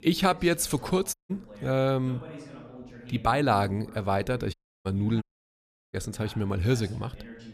Ich habe jetzt vor kurzem ähm, die Beilagen erweitert, ich immer Nudeln gegessen, jetzt habe ich mir mal Hirse gemacht.